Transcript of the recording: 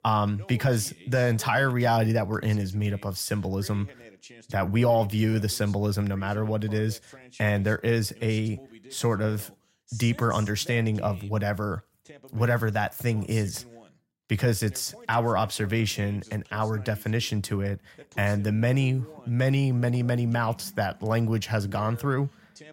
Um, because the entire reality that we're in is made up of symbolism that we all view the symbolism no matter what it is. And there is a sort of, Deeper understanding of whatever, whatever that thing is, because it's our observation and our definition to it, and the many, many, many, many mouths that language has gone through